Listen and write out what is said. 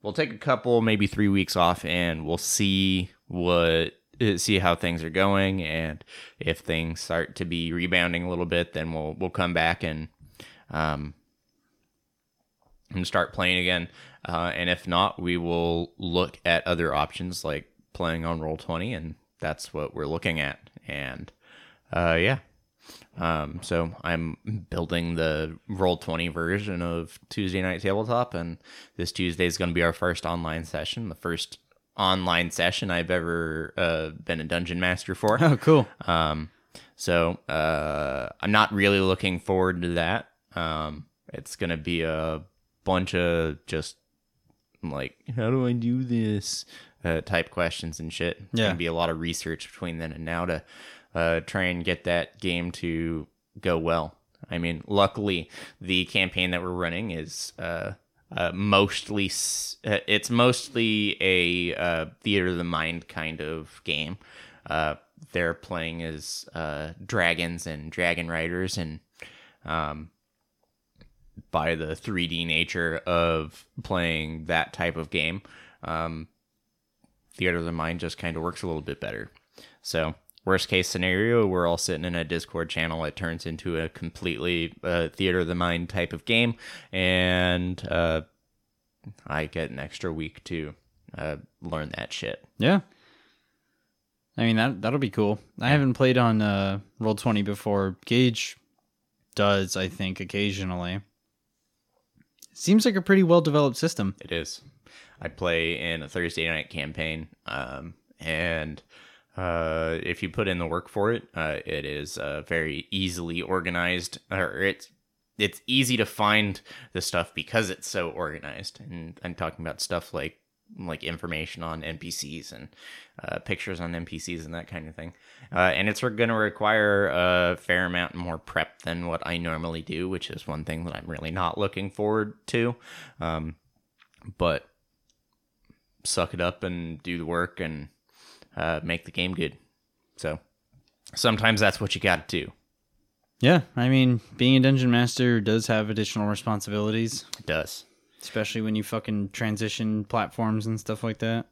we'll take a couple, maybe three weeks off, and we'll see what, see how things are going, and if things start to be rebounding a little bit, then we'll we'll come back and um and start playing again." Uh, and if not we will look at other options like playing on roll 20 and that's what we're looking at and uh yeah um, so I'm building the roll 20 version of Tuesday night tabletop and this Tuesday is going to be our first online session the first online session I've ever uh, been a dungeon master for oh cool um so uh I'm not really looking forward to that um it's gonna be a bunch of just... I'm like how do I do this? Uh, type questions and shit. Yeah, There'll be a lot of research between then and now to uh, try and get that game to go well. I mean, luckily the campaign that we're running is uh, uh, mostly uh, it's mostly a uh, theater of the mind kind of game. Uh, they're playing as uh, dragons and dragon riders and. Um, by the three D nature of playing that type of game, um, theater of the mind just kind of works a little bit better. So, worst case scenario, we're all sitting in a Discord channel. It turns into a completely uh, theater of the mind type of game, and uh, I get an extra week to uh, learn that shit. Yeah, I mean that that'll be cool. I haven't played on uh, Roll Twenty before. Gage does, I think, occasionally. Seems like a pretty well developed system. It is. I play in a Thursday night campaign, um, and uh, if you put in the work for it, uh, it is uh, very easily organized, or it's it's easy to find the stuff because it's so organized. And I'm talking about stuff like. Like information on NPCs and uh, pictures on NPCs and that kind of thing. Uh, and it's going to require a fair amount more prep than what I normally do, which is one thing that I'm really not looking forward to. Um, but suck it up and do the work and uh, make the game good. So sometimes that's what you got to do. Yeah. I mean, being a dungeon master does have additional responsibilities. It does. Especially when you fucking transition platforms and stuff like